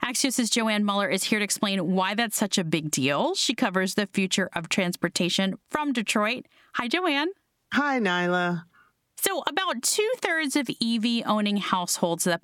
Axios's Joanne Muller is here to explain why that's such a big deal. She covers the future of transportation from Detroit. Hi, Joanne. Hi, Nyla. So, about two thirds of EV owning households that